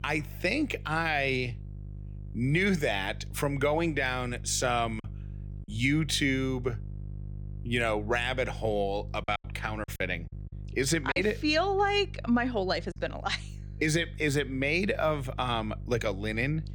I think I knew that from going down some YouTube, you know, rabbit hole about counterfeiting. Is it made I it, feel like my whole life has been a lie. Is it is it made of um like a linen?